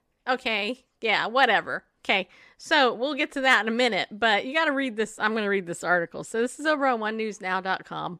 Okay, yeah, whatever. okay, so we'll get to that in a minute, but you got to read this, I'm gonna read this article. So this is over on onenewsnow.com.